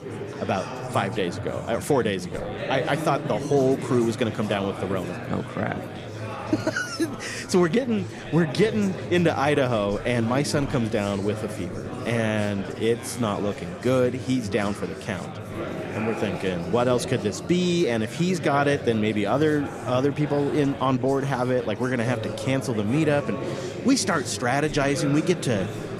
about five days ago, or four days ago. I, I thought the whole crew was going to come down with the Rona. Oh, crap. so we're getting we're getting into Idaho and my son comes down with a fever and it's not looking good. He's down for the count. And we're thinking, what else could this be? And if he's got it, then maybe other other people in on board have it. Like we're gonna have to cancel the meetup. And we start strategizing. We get to